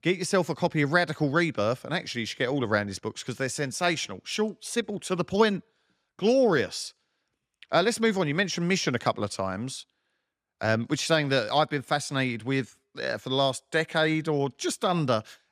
Get yourself a copy of Radical Rebirth, and actually, you should get all around these books because they're sensational, short, simple, to the point, glorious. Uh, let's move on. You mentioned mission a couple of times, um, which is saying that I've been fascinated with uh, for the last decade or just under,